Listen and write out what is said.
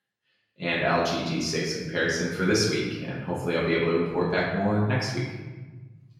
and lg g6 comparison for this week and hopefully i'll be able to report back more next week